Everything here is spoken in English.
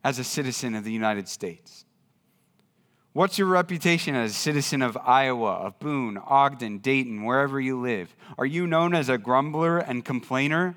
as a citizen of the United States? What's your reputation as a citizen of Iowa, of Boone, Ogden, Dayton, wherever you live? Are you known as a grumbler and complainer?